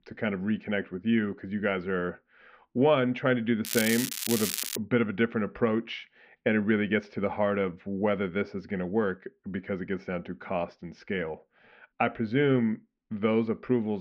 to kind of reconnect with you because you guys are one, trying to do the same with a, a bit of a different approach. And it really gets to the heart of whether this is going to work because it gets down to cost and scale. I presume. Those